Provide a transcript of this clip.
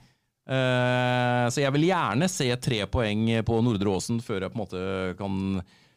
Så jeg vil gjerne se tre poeng på Nordre Åsen før jeg på en måte kan